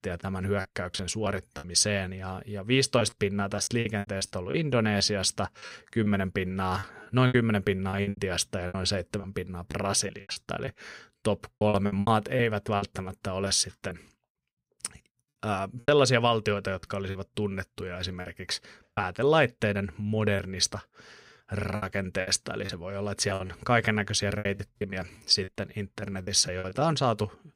tämän hyökkäyksen suorittamiseen. Ja, ja, 15 pinnaa tästä liikenteestä on ollut Indoneesiasta, 10 pinnaa, noin 10 pinnaa Intiasta ja noin 7 pinnaa Brasiliasta. Eli top kolme maat eivät välttämättä ole sitten ää, sellaisia valtioita, jotka olisivat tunnettuja esimerkiksi päätelaitteiden modernista rakenteesta. Eli se voi olla, että siellä on kaiken näköisiä reitittimiä sitten internetissä, joita on saatu